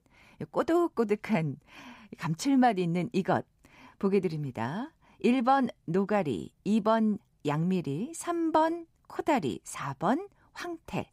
꼬득꼬득한 감칠맛이 있는 이것 보게 드립니다. 1번 노가리, 2번 양미리, 3번 코다리, 4번 황태.